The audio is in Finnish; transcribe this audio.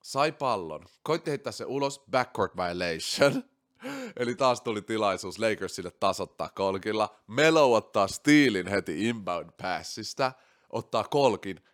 sai pallon, koitti heittää se ulos, backcourt violation, Eli taas tuli tilaisuus Lakersille tasoittaa kolkilla. Melo ottaa Steelin heti inbound passista, ottaa kolkin